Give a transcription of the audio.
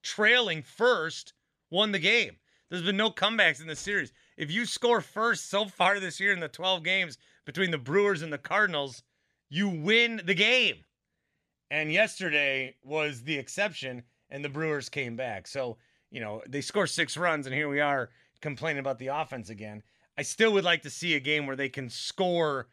trailing first won the game. There's been no comebacks in the series. If you score first so far this year in the 12 games between the Brewers and the Cardinals, you win the game. And yesterday was the exception and the Brewers came back. So, you know, they score 6 runs and here we are complaining about the offense again. I still would like to see a game where they can score